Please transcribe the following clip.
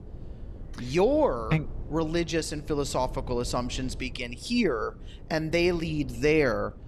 Your religious and philosophical assumptions begin here, and they lead there.